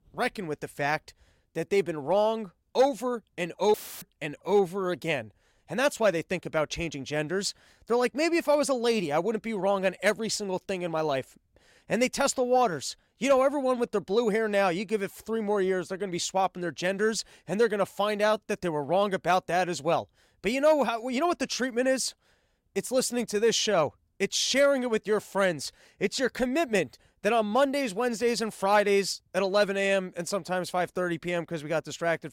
reckon with the fact that they've been wrong over and over and over again. And that's why they think about changing genders. They're like, maybe if I was a lady, I wouldn't be wrong on every single thing in my life. And they test the waters. You know, everyone with their blue hair now, you give it three more years, they're going to be swapping their genders, and they're going to find out that they were wrong about that as well. But you know how you know what the treatment is? It's listening to this show. It's sharing it with your friends. It's your commitment that on Mondays, Wednesdays, and Fridays at 11 a.m. and sometimes 5:30 p.m. because we got